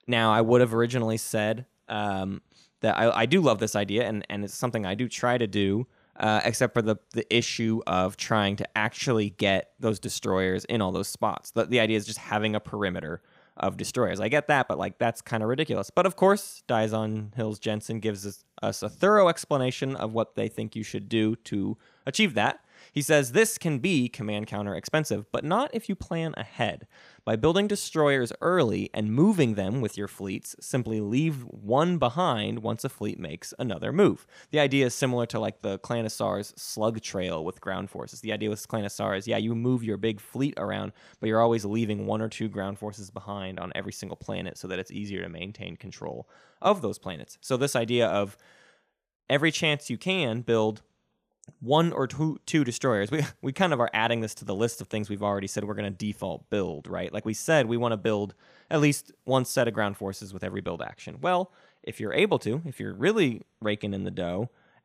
Now, I would have originally said, um, that I, I do love this idea and, and it's something I do try to do, uh, except for the, the issue of trying to actually get those destroyers in all those spots. The, the idea is just having a perimeter of destroyers. I get that, but like that's kind of ridiculous. But of course, Dyson Hills Jensen gives us, us a thorough explanation of what they think you should do to achieve that. He says this can be command counter expensive, but not if you plan ahead. By building destroyers early and moving them with your fleets, simply leave one behind once a fleet makes another move. The idea is similar to like the Clan of Sars slug trail with ground forces. The idea with Clan is, yeah, you move your big fleet around, but you're always leaving one or two ground forces behind on every single planet so that it's easier to maintain control of those planets. So this idea of every chance you can build one or two, two destroyers. We, we kind of are adding this to the list of things we've already said we're going to default build, right? Like we said, we want to build at least one set of ground forces with every build action. Well, if you're able to, if you're really raking in the dough,